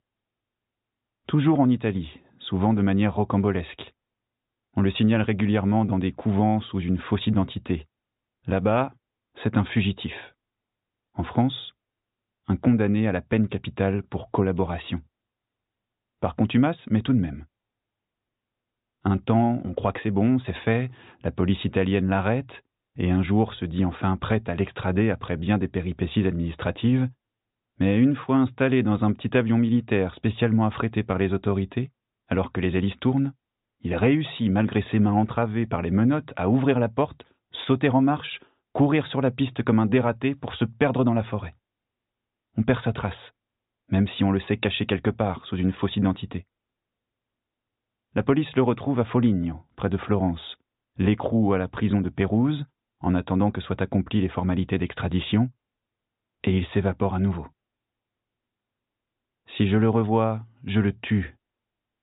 Toujours en Italie, souvent de manière rocambolesque. On le signale régulièrement dans des couvents sous une fausse identité. Là-bas, c'est un fugitif. En France, un condamné à la peine capitale pour collaboration. Par contumace, mais tout de même. Un temps, on croit que c'est bon, c'est fait, la police italienne l'arrête, et un jour se dit enfin prête à l'extrader après bien des péripéties administratives. Mais une fois installé dans un petit avion militaire spécialement affrété par les autorités, alors que les hélices tournent, il réussit, malgré ses mains entravées par les menottes, à ouvrir la porte, sauter en marche, courir sur la piste comme un dératé pour se perdre dans la forêt. On perd sa trace, même si on le sait caché quelque part sous une fausse identité. La police le retrouve à Foligno, près de Florence, l'écrou à la prison de Pérouse, en attendant que soient accomplies les formalités d'extradition, et il s'évapore à nouveau. Si je le revois, je le tue.